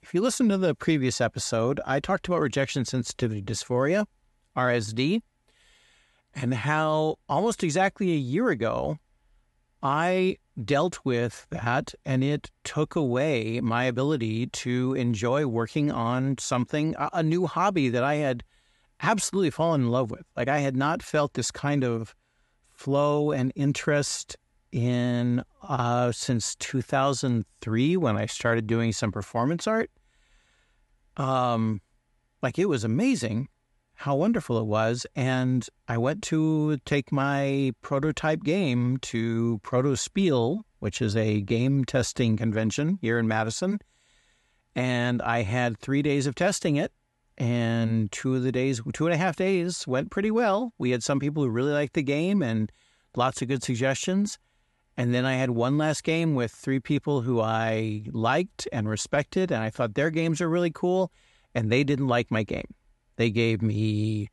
if you listen to the previous episode, I talked about rejection sensitivity dysphoria, RSD and how almost exactly a year ago i dealt with that and it took away my ability to enjoy working on something a new hobby that i had absolutely fallen in love with like i had not felt this kind of flow and interest in uh, since 2003 when i started doing some performance art um, like it was amazing how wonderful it was. And I went to take my prototype game to Proto Spiel, which is a game testing convention here in Madison. And I had three days of testing it. And two of the days, two and a half days, went pretty well. We had some people who really liked the game and lots of good suggestions. And then I had one last game with three people who I liked and respected. And I thought their games are really cool. And they didn't like my game. They gave me